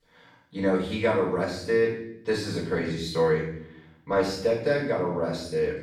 you know he got arrested this is a crazy story my stepdad got arrested